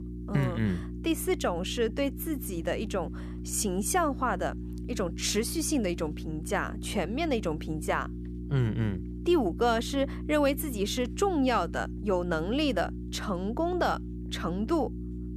、呃，第四种是对自己的一种形象化的。一种持续性的一种评价，全面的一种评价。嗯嗯。第五个是认为自己是重要的、有能力的、成功的程度。嗯